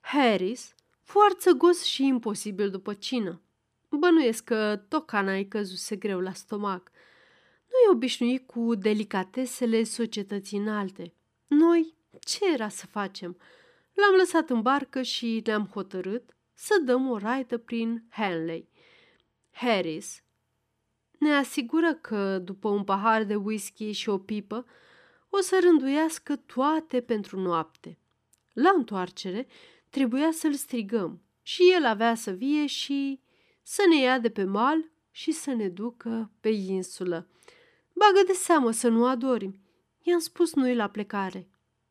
Harris, foarte gos și imposibil după cină. Bănuiesc că tocana ai se greu la stomac. Nu e obișnuit cu delicatesele societății înalte. Noi ce era să facem? L-am lăsat în barcă și le-am hotărât să dăm o raită prin Henley. Harris ne asigură că, după un pahar de whisky și o pipă, o să rânduiască toate pentru noapte. La întoarcere, trebuia să-l strigăm și el avea să vie și să ne ia de pe mal și să ne ducă pe insulă. Bagă de seamă să nu adorim, i-am spus noi la plecare.